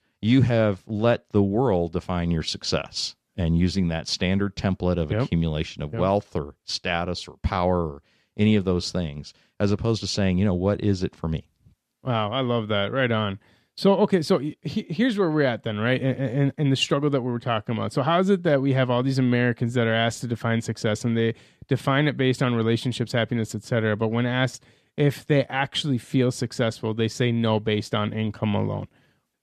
you have let the world define your success and using that standard template of yep. accumulation of yep. wealth or status or power or any of those things, as opposed to saying, you know, what is it for me? Wow, I love that. Right on. So, okay, so he, here's where we're at then, right? And the struggle that we were talking about. So, how is it that we have all these Americans that are asked to define success and they define it based on relationships, happiness, et cetera? But when asked if they actually feel successful, they say no based on income alone.